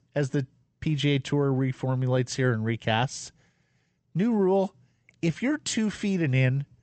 as the PGA tour reformulates here and recasts? New rule if you're two feet and in,